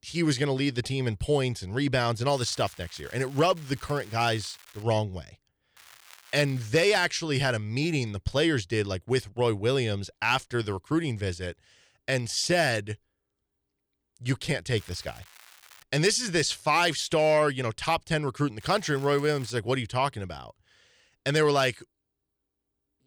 he was going to lead the team in points and rebounds and all this stuff next year. And it rubbed the current guys the wrong way. And they actually had a meeting the players did, like with Roy Williams after the recruiting visit and said, You can't take this guy. And this is this five star, you know, top ten recruit in the country. And Roy Williams is like, "What are you talking about?" And they were like,